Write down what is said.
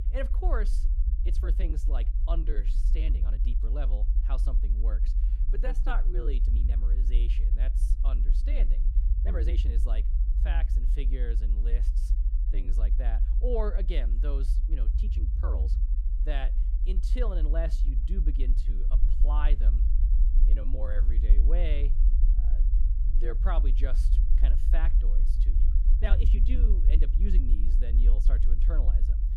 and of course it's for things like understanding on a deeper level how something works but that's not really to me memorization that's understanding memorization is like facts and figures and lists things like that or again those you know teaching pearls that until and unless you do begin to apply them in a more everyday way uh, they're probably just kind of factoids to you. Now, if you do end up using these, then you'll start to internalize them.